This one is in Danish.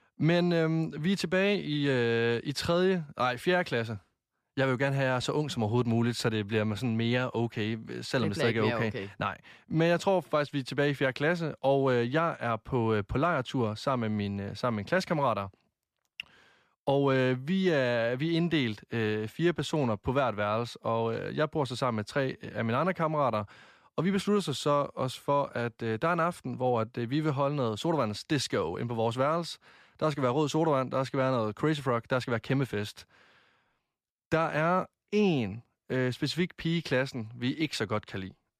Men øh, vi er tilbage i, øh, i tredje... nej fjerde klasse. Jeg vil jo gerne have jer så ung som overhovedet muligt, så det bliver sådan mere okay, selvom det, det stadig ikke mere okay. er okay. Nej. Men jeg tror faktisk vi er tilbage i 4. klasse og jeg er på på sammen med min sammen klassekammerater. Og øh, vi, er, vi er inddelt øh, fire personer på hvert værelse og øh, jeg bor så sammen med tre af mine andre kammerater og vi beslutter os så, så også for at øh, der er en aften hvor at, øh, vi vil holde noget sodavandsdisco ind på vores værelse. Der skal være rød sodavand, der skal være noget Crazy Frog, der skal være kæmpe fest. Der er en øh, specifik pige i klassen, vi ikke så godt kan lide,